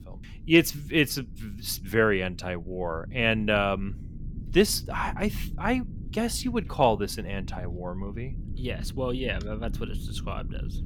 film it's, it's it's very anti-war and um this I, I i guess you would call this an anti-war movie yes well yeah that's what it's described as